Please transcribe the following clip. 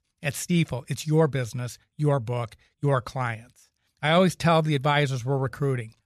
At Stiefel, it's your business, your book, your clients. I always tell the advisors we're recruiting,